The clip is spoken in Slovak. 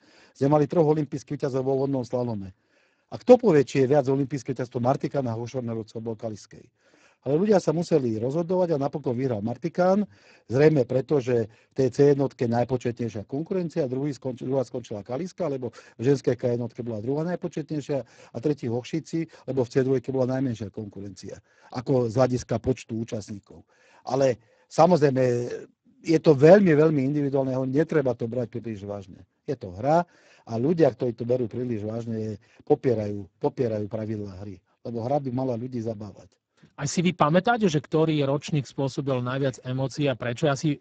sme mali troch olimpijských vo vodnom slalome. A kto povie, či je viac olimpijských vyťazov Martikán a Hošornerovca bol Kaliskej. Ale ľudia sa museli rozhodovať a napokon vyhral Martikán. Zrejme preto, že v tej c 1 najpočetnejšia konkurencia, druhý skonč, druhá skončila Kaliska, lebo v ženskej k 1 bola druhá najpočetnejšia a tretí Hošici, lebo v c 2 bola najmenšia konkurencia. Ako z hľadiska počtu účastníkov. Ale samozrejme, je to veľmi, veľmi individuálne, netreba to brať príliš vážne. Je to hra a ľudia, ktorí to berú príliš vážne, popierajú, popierajú pravidla hry, lebo hra by mala ľudí zabávať. Aj si vy pamätáte, že ktorý ročník spôsobil najviac emócií a prečo? Ja si